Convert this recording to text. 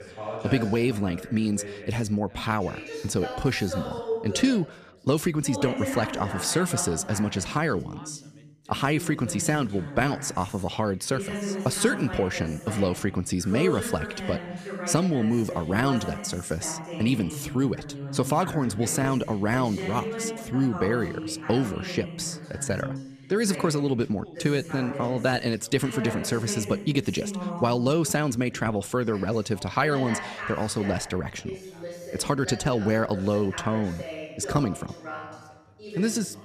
A big wavelength means it has more power, and so it pushes more. And two, low frequencies don't reflect off of surfaces as much as higher ones. A high frequency sound will bounce off of a hard surface. A certain portion of low frequencies may reflect, but some will move around that surface and even through it. So foghorns will sound around rocks, through barriers, over ships, etc. There is, of course, a little bit more to it than all of that, and it's different for different surfaces, but you get the gist. While low sounds may travel further relative to higher ones, they're also less directional. It's harder to tell where a low tone is coming from. And this is